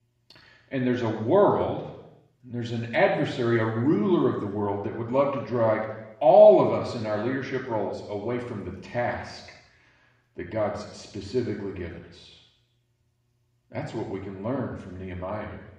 and there's a world and there's an adversary a ruler of the world that would love to drag all of us in our leadership roles away from the task that God's specifically given us that's what we can learn from Nehemiah here